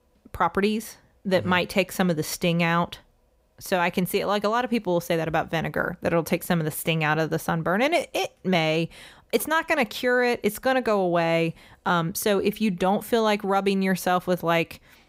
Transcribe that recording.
properties that mm-hmm. might take some of the sting out. So I can see it. Like a lot of people will say that about vinegar, that it'll take some of the sting out of the sunburn. And it, it may. It's not going to cure it, it's going to go away. Um, so if you don't feel like rubbing yourself with like